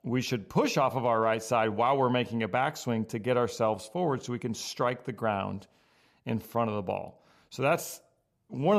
We should push off of our right side while we're making a backswing to get ourselves forward so we can strike the ground in front of the ball. So that's one